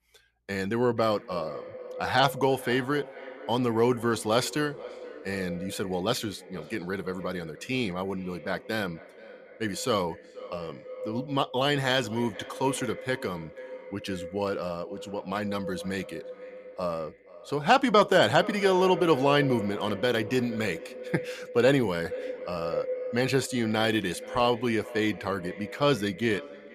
and they were about a uh, a half goal favorite on the road versus Leicester and you said well Leicester's you know getting rid of everybody on their team I wouldn't really back them maybe so um the line has moved closer to Pickham, which is what uh which is what my numbers make it uh so happy about that happy to get a little bit of line movement on a bet I didn't make but anyway uh Manchester United is probably a fade target because they get